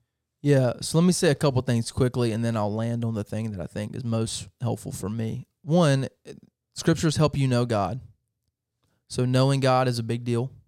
Yeah. So let me say a couple of things quickly, and then I'll land on the thing that I think is most helpful for me. One scriptures help, you know, God. So knowing God is a big deal